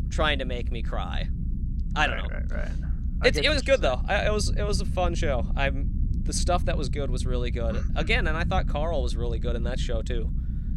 trying to make me cry I right, don't know right right. It, it was good say. though I, it was it was a fun show. i the stuff that was good was really good. again, and I thought Carl was really good in that show too.